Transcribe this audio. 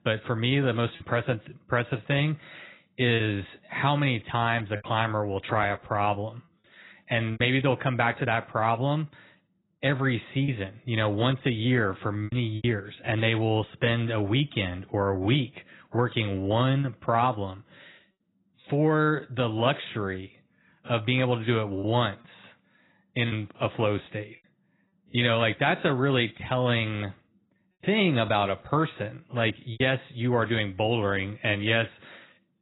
but for me, the most impressive, impressive thing is how many times a climber will try a problem. And maybe they'll come back to that problem every season, you know, once a year for many years, and they will spend a weekend or a week working one problem for the luxury of being able to do it once in a flow state you know like that's a really telling thing about a person like yes you are doing bouldering and yes